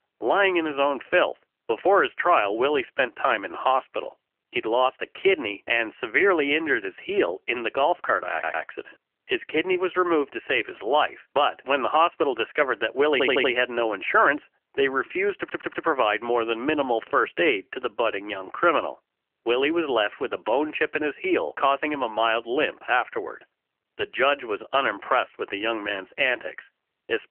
lying in his own filth. Before his trial, Willie spent time in hospital. He'd lost a kidney and severely injured his heel in the golf cart accident. His kidney was removed to save his life, but when the hospital discovered that Willie had no insurance, they refused to provide more than minimal first aid to the budding young criminal. Willie was left with a bone chip in his heel, causing him a mild limp afterward. The judge was unimpressed with the young man's antics,